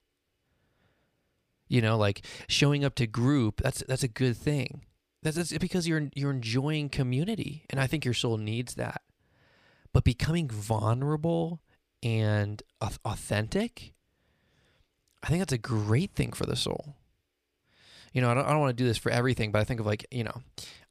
you know like showing up to group that's that's a good thing that's, that's because you're you're enjoying community and i think your soul needs that but becoming vulnerable and authentic i think that's a great thing for the soul you know, I don't, I don't want to do this for everything but I think of like you know